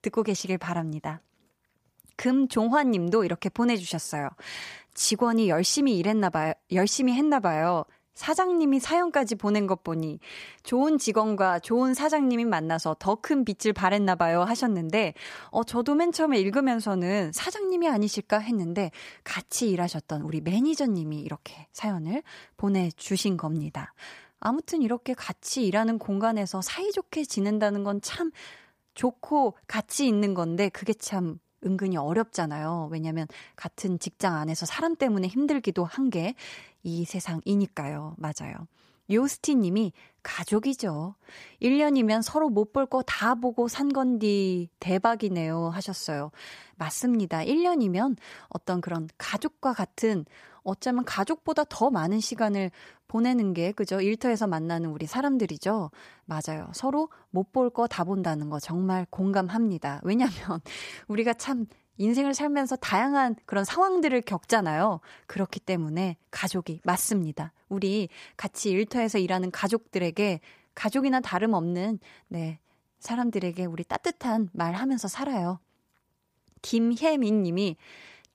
듣고 계시길 바랍니다. 금종화 님도 이렇게 보내주셨어요. 직원이 열심히 일했나봐요. 열심히 했나봐요. 사장님이 사연까지 보낸 것 보니 좋은 직원과 좋은 사장님이 만나서 더큰 빛을 바했나 봐요 하셨는데 어 저도 맨 처음에 읽으면서는 사장님이 아니실까 했는데 같이 일하셨던 우리 매니저님이 이렇게 사연을 보내주신 겁니다 아무튼 이렇게 같이 일하는 공간에서 사이좋게 지낸다는 건참 좋고 가치 있는 건데 그게 참 은근히 어렵잖아요. 왜냐면 같은 직장 안에서 사람 때문에 힘들기도 한게이 세상이니까요. 맞아요. 요스티 님이 가족이죠. 1년이면 서로 못볼거다 보고 산 건디 대박이네요. 하셨어요. 맞습니다. 1년이면 어떤 그런 가족과 같은 어쩌면 가족보다 더 많은 시간을 보내는 게 그죠? 일터에서 만나는 우리 사람들이죠. 맞아요. 서로 못볼거다 본다는 거 정말 공감합니다. 왜냐면 우리가 참 인생을 살면서 다양한 그런 상황들을 겪잖아요. 그렇기 때문에 가족이 맞습니다. 우리 같이 일터에서 일하는 가족들에게 가족이나 다름없는 네. 사람들에게 우리 따뜻한 말 하면서 살아요. 김혜민 님이